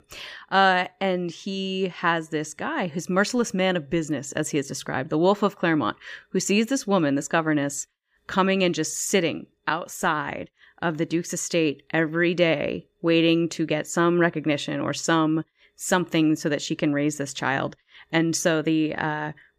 Uh and he has this guy who's merciless man of business as he is described, the Wolf of Claremont, who sees this woman, this governess, coming and just sitting outside of the Duke's estate every day, waiting to get some recognition or some something so that she can raise this child. And so the uh